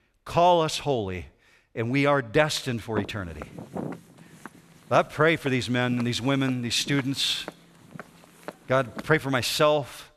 call us holy and we are destined for eternity but i pray for these men and these women these students god pray for myself